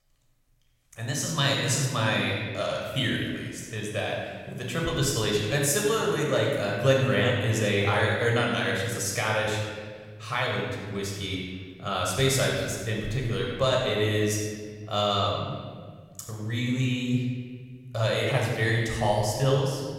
And this is my this is my uh, theory at least is that with the triple distillation and similarly like uh, Glen Grant is a or not an Irish it's a Scottish Highland whiskey uh, space types in particular but it is um, really uh, it has very tall stills uh,